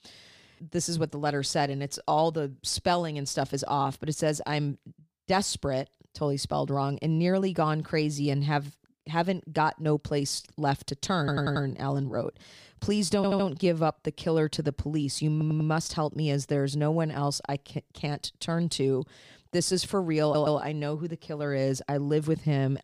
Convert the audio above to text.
This is what the letter said, and it's all the spelling and stuff is off. But it says, "I'm desperate, totally spelled wrong, and nearly gone crazy, and have haven't got no place left to turn." Alan wrote, "Please don't give up the killer to the police. You must help me, as there is no one else I ca- can't turn to. This is for real. I know who the killer is. I live with him.